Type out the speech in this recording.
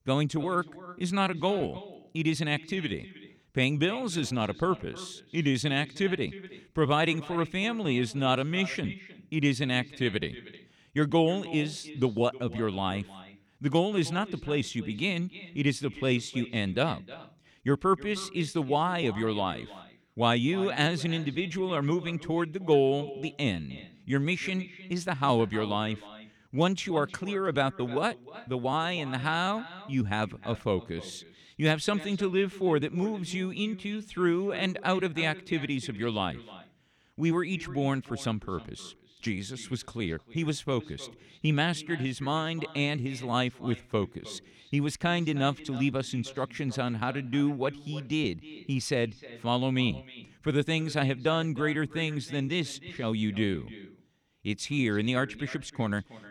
Going to work is not a goal. It is an activity. Paying bills is not a purpose. It is an activity. Providing for a family is not a mission. It is an activity. Your goal is the what of your life. The goal is not the place you begin. It is the place you end up. Your purpose is the why of your life. Why you, as an individual, are moving toward the goal, the end. Your mission is the how of your life. Once you are clear about the what, the why, and the how, you have a focus. You have something to live for that moves you into, through, and out of the activities of your life. We were each born for some purpose. Jesus was clear. He was focused. He mastered his mind and his life with focus. He was kind enough to leave us instructions on how to do what he did. He said, Follow me. For the things I have done, greater things than this shall you do. It's here in the Archbishop's Corner